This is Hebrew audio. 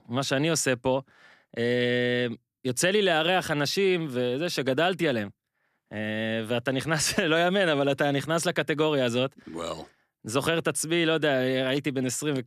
מה שאני עושה פה, יוצא לי לארח אנשים וזה, שגדלתי עליהם. ואתה נכנס, לא יאמן, אבל אתה נכנס לקטגוריה הזאת. זוכר את עצמי, לא יודע, הייתי בן 20